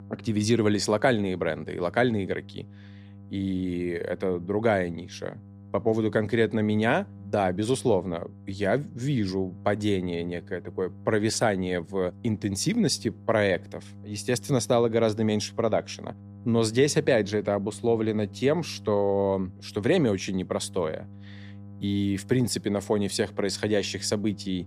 активизировались локальные бренды и локальные игроки. И это другая ниша. По поводу конкретно меня, да, безусловно, я вижу падение некое такое, провисание в интенсивности проектов. Естественно, стало гораздо меньше продакшена. Но здесь, опять же, это обусловлено тем, что, что время очень непростое, и, в принципе, на фоне всех происходящих событий